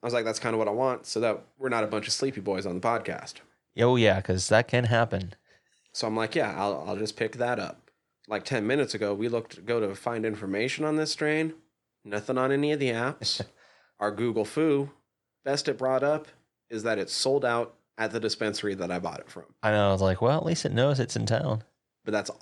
I was like, that's kind of what I want so that we're not a bunch of sleepy boys on the podcast. Oh, yeah, because that can happen. So I'm like, yeah, I'll, I'll just pick that up. Like 10 minutes ago, we looked, go to find information on this strain, nothing on any of the apps. Our Google Foo, best it brought up is that it's sold out at the dispensary that I bought it from. I know. I was like, well, at least it knows it's in town. But that's